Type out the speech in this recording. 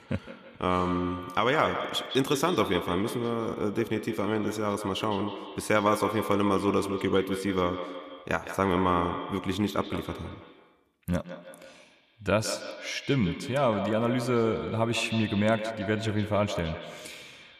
Ähm, aber ja, interessant auf jeden Fall. Müssen wir äh, definitiv am Ende des Jahres mal schauen. Bisher war es auf jeden Fall immer so, dass Rookie Wide Receiver, ja, sagen wir mal, wirklich nicht abgeliefert haben. Ja. Das stimmt. Ja, die Analyse habe ich mir gemerkt, die werde ich auf jeden Fall anstellen.